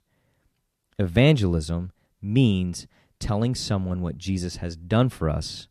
Evangelism means telling someone what Jesus has done for us,